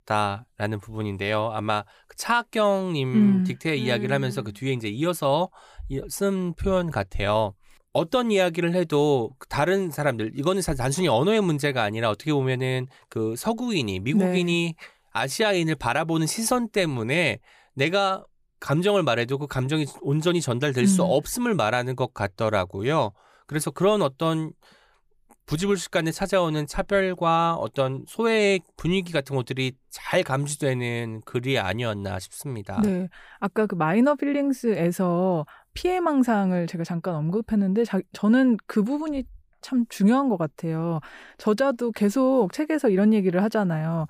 부분인데요. 아마 그 차학경 님딕테일 음. 음. 이야기를 하면서 그 뒤에 이제 이어서 쓴 표현 같아요. 어떤 이야기를 해도 다른 사람들 이거는 사실 단순히 언어의 문제가 아니라 어떻게 보면은 그 서구인이 미국인이 네. 아시아인을 바라보는 시선 때문에 내가 감정을 말해도 그 감정이 온전히 전달될 수 음. 없음을 말하는 것 같더라고요. 그래서 그런 어떤 부지불식간에 찾아오는 차별과 어떤 소외의 분위기 같은 것들이 잘 감지되는 글이 아니었나 싶습니다. 네, 아까 그 마이너 필링스에서 피해망상을 제가 잠깐 언급했는데 자, 저는 그 부분이 참 중요한 것 같아요 저자도 계속 책에서 이런 얘기를 하잖아요